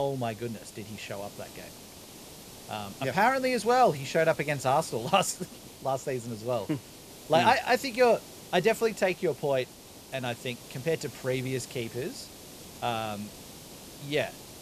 my goodness, did he show up that game? Um, yeah. Apparently, as well, he showed up against Arsenal last last season as well. like, yeah. I, I think you're. I definitely take your point, and I think compared to previous keepers, um, yeah,